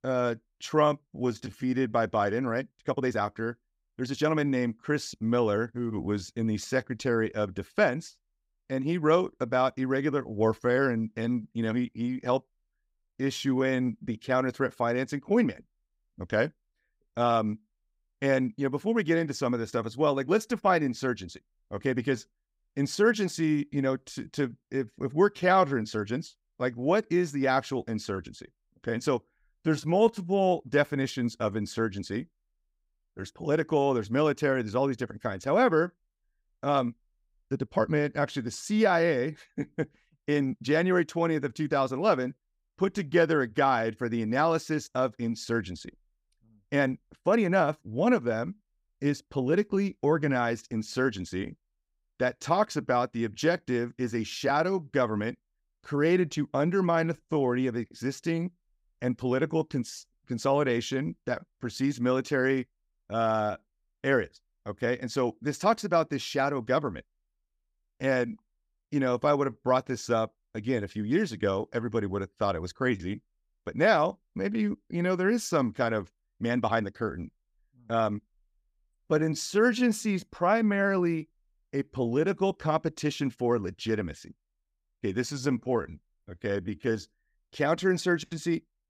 Uh, Trump was defeated by Biden, right? A couple of days after, there's this gentleman named Chris Miller who was in the Secretary of Defense, and he wrote about irregular warfare and and you know he he helped issue in the counter threat financing coinman, okay. Um, and you know before we get into some of this stuff as well, like let's define insurgency, okay? Because insurgency, you know, to to if if we're counter insurgents, like what is the actual insurgency, okay? And so there's multiple definitions of insurgency there's political there's military there's all these different kinds however um, the department actually the cia in january 20th of 2011 put together a guide for the analysis of insurgency and funny enough one of them is politically organized insurgency that talks about the objective is a shadow government created to undermine authority of existing and political cons- consolidation that precedes military uh, areas. Okay. And so this talks about this shadow government. And, you know, if I would have brought this up again a few years ago, everybody would have thought it was crazy. But now, maybe, you know, there is some kind of man behind the curtain. Um, but insurgency is primarily a political competition for legitimacy. Okay. This is important. Okay. Because counterinsurgency.